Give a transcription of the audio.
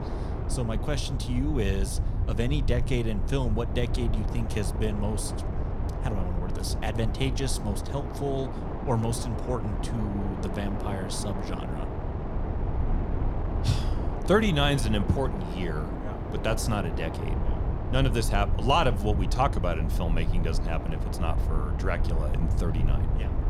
So, my question to you is of any decade in film, what decade do you think has been most, how do I want to word this, advantageous, most helpful, or most important to the vampire subgenre? Thirty nine is an important year, yeah. but that's not a decade. Yeah. None of this hap- A lot of what we talk about in filmmaking doesn't happen if it's not for Dracula in thirty nine. Yeah,